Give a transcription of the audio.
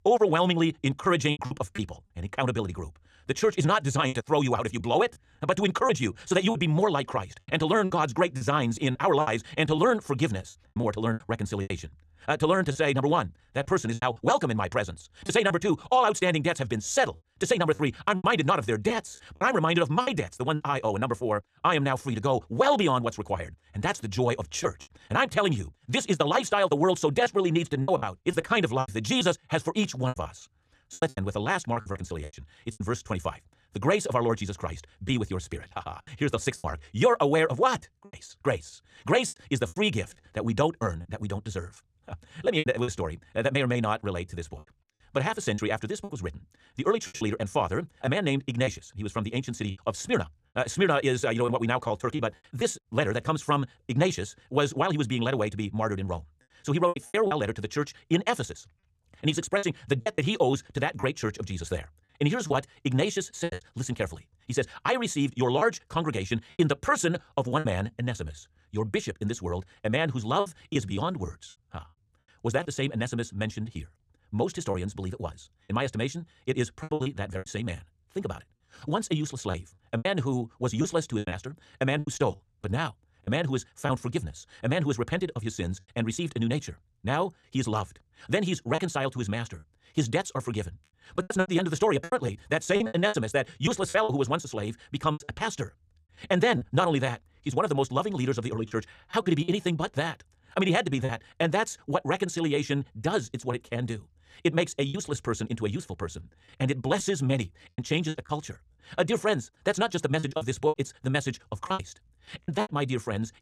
Overwhelmingly encouraging group of people, an accountability group. The church is not designed to throw you out if you blow it, but to encourage you so that you would be more like Christ and to learn God's great designs in our lives and to learn forgiveness and more, to learn reconciliation. Uh, to learn to say, number one, that person is now welcome in my presence. To say number two, all outstanding debts have been settled. To say number three, I'm reminded not of their debts, but I'm reminded of my debts, the ones I owe. And number four, I am now free to go well beyond what's required. And that's the joy of church. And I'm telling you, this is the lifestyle the world so desperately needs to know about. It's the kind of life that Jesus has for each one of us. So let's end with the last mark of reconciliation. It's in verse 25. The grace of our Lord Jesus Christ be with your spirit. Ha ha. Here's the sixth mark. You're aware of what? Grace. Grace. Grace is the free gift that we don't earn that we don't deserve. Let me end with a story that may or may not relate to this book. But half a century after this book was written, the early church leader and father a man named ignatius he was from the ancient city of smyrna uh, smyrna is uh, you know in what we now call turkey but this letter that comes from ignatius was while he was being led away to be martyred in rome so he wrote a farewell letter to the church in ephesus and he's expressing the debt that he owes to that great church of jesus there and here's what ignatius says listen carefully he says i received your large congregation in the person of one man anesimus your bishop in this world a man whose love is beyond words ha huh. was that the same anesimus mentioned here most historians believe it was in my estimation it is probably that very same man think about it once a useless slave a man who was useless to his master, a man who stole, but now, a man who has found forgiveness, a man who has repented of his sins and received a new nature. Now he is loved. Then he's reconciled to his master. His debts are forgiven. But that's not the end of the story. Apparently, that same Onesimus, that useless fellow who was once a slave, becomes a pastor. And then, not only that, he's one of the most loving leaders of the early church. How could he be anything but that? I mean, he had to be that. And that's what reconciliation does. It's what it can do. It makes a useless person into a useful person. And it blesses many and changes a culture. Uh, dear friends, that's not just the message of this book, it's the message of Christ. And that, my dear friends,